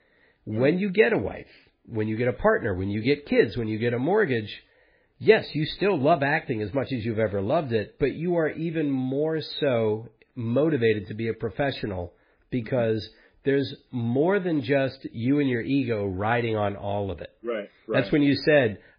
When you get a wife, when you get a partner, when you get kids, when you get a mortgage, yes, you still love acting as much as you've ever loved it, but you are even more so motivated to be a professional because. There's more than just you and your ego riding on all of it. Right, right. That's when you said,